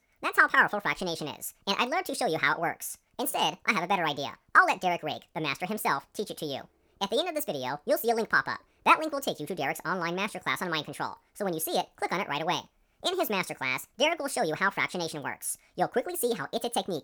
That's how powerful fractionation is, and I'd love to show you how it works. Instead, I have a better idea. I'll let Derek Rake, the master himself, teach it to you. At the end of this video, you'll see a link pop up. That link will take you to Derek's online masterclass on mind control. So, when you see it, click on it right away. In his masterclass, Derek will show you how fractionation works. You'll quickly see how it's a